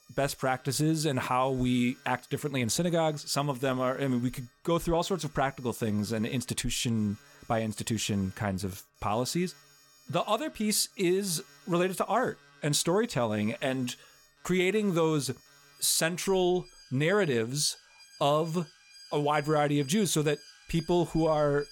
best practices and how we act differently in synagogues. Some of them are, I mean, we could go through all sorts of practical things and institution by institution kinds of policies. The other piece is related to art and storytelling and creating those central narratives of a wide variety of Jews so that people who are